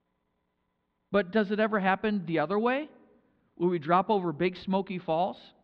but does it ever happen the other way? will we drop over big smoky falls